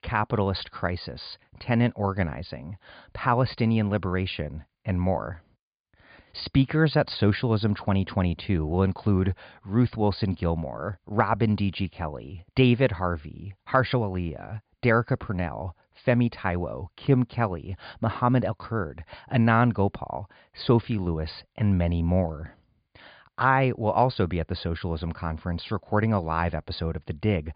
capitalist crisis tenant organizing palestinian liberation and more speakers at socialism 2022 will include ruth wilson gilmore robin d g kelly david harvey harsha Aliyah, derica purnell Femi Taiwo, Kim Kelly, Mohammed El Kurd, Anand Gopal, Sophie Lewis, and many more. I will also be at the Socialism Conference recording a live episode of The Dig.